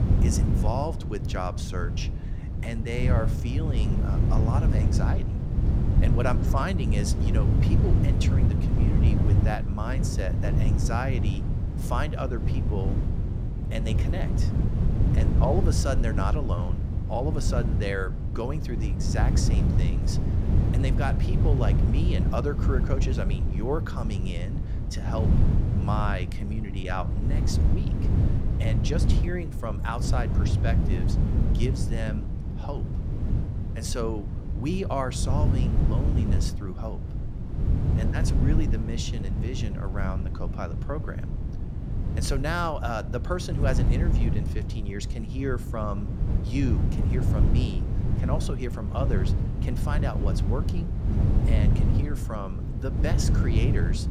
is involved with job search, and they are feeling uh, a lot of anxiety. And what I'm finding is, you know, people entering the community with that mindset, that anxiety, find other people and they connect and all of a sudden they're not alone all of a sudden they're going through the exact same things and they've got people like me and other career coaches i mean you're coming in to help my community out next week and just hearing from outside perspectives gives them hope and so we are solving loneliness through hope and that's really the mission and vision around the co-pilot program and so now uh, the person who hasn't interviewed in 15 years can hear from you, can hear from me, can also hear from others, can find out what's working and can hear from the best creators,